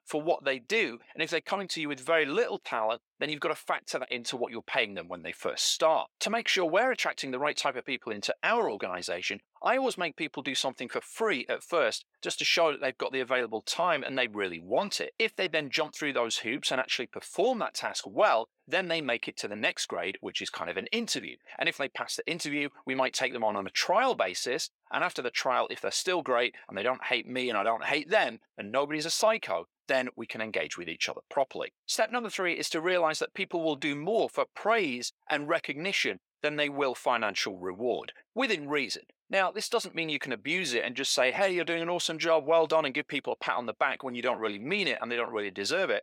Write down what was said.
for what they do. And if they're coming to you with very little talent, then you've got to factor that into what you're paying them when they first start. To make sure we're attracting the right type of people into our organization, I always make people do something for free at first just to show that they've got the available time and they really want it. If they then jump through those hoops and actually perform that task well, then they make it to the next grade, which is kind of an interview. And if they pass the interview, we might take them on on a trial basis and after the trial if they're still great and they don't hate me and i don't hate them and nobody's a psycho then we can engage with each other properly step number three is to realize that people will do more for praise and recognition than they will financial reward within reason now, this doesn't mean you can abuse it and just say, hey, you're doing an awesome job, well done, and give people a pat on the back when you don't really mean it and they don't really deserve it